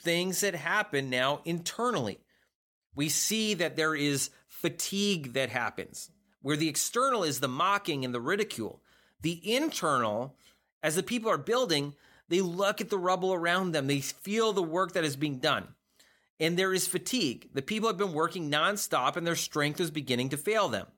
things that happen now internally. We see that there is fatigue that happens, where the external is the mocking and the ridicule. The internal, as the people are building, they look at the rubble around them. They feel the work that is being done. And there is fatigue. The people have been working nonstop, and their strength is beginning to fail them.